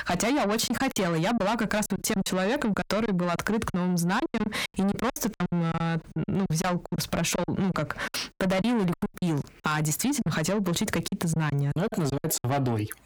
хотя я очень хотела. Я была как раз вот тем человеком, который был открыт к новым знаниям и не просто там, ну, взял курс, прошел, ну, как подарил или купил, а действительно хотела получить какие-то знания. Ну, это называется водой.